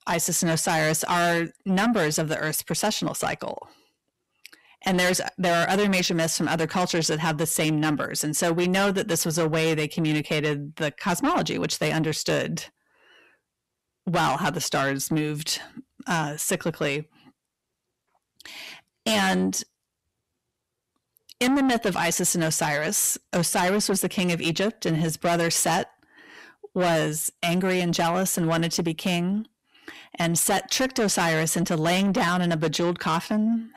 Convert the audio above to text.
Isis and Osiris are numbers of the Earth's processional cycle. And there's there are other major myths from other cultures that have the same numbers. And so we know that this was a way they communicated the cosmology, which they understood well how the stars moved uh, cyclically. And in the myth of Isis and Osiris, Osiris was the king of Egypt and his brother Set. Was angry and jealous and wanted to be king. And Set tricked Osiris into laying down in a bejeweled coffin,